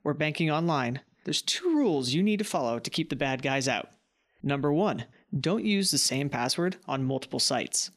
or banking online, there's two rules you need to follow to keep the bad guys out. Number one, don't use the same password on multiple sites.